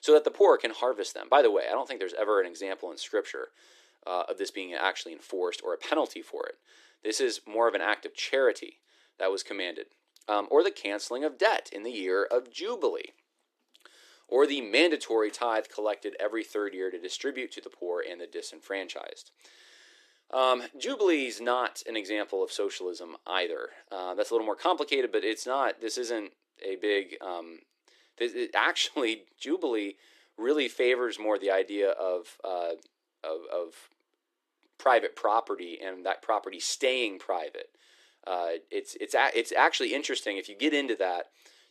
so that the poor can harvest them. By the way, I don't think there's ever an example in scripture uh, of this being actually enforced or a penalty for it. This is more of an act of charity that was commanded. Um, or the canceling of debt in the year of Jubilee. Or the mandatory tithe collected every third year to distribute to the poor and the disenfranchised. Um, Jubilee is not an example of socialism either. Uh, that's a little more complicated, but it's not. This isn't a big. Um, this is, actually, Jubilee really favors more the idea of, uh, of, of private property and that property staying private. Uh, it's, it's, a, it's actually interesting. If you get into that,